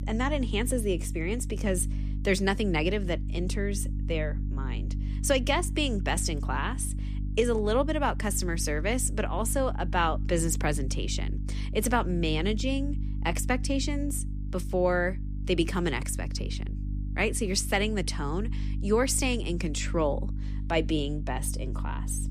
and that enhances the experience because there's nothing negative that enters their mind. So I guess being best in class is a little bit about customer service but also about business presentation. It's about managing expectations before they become an expectation, right? So you're setting the tone, you're staying in control by being best in class.